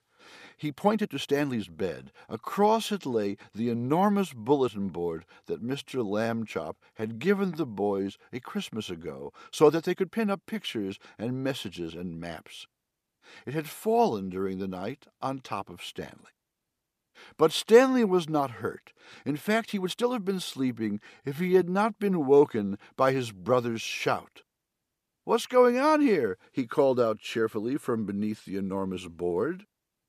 He pointed to Stanley's bed. Across it lay the enormous bulletin board that Mr. Lambchop had given the boys a Christmas ago, so that they could pin up pictures and messages and maps it had fallen during the night on top of stanley but stanley was not hurt in fact he would still have been sleeping if he had not been woken by his brother's shout what's going on here he called out cheerfully from beneath the enormous board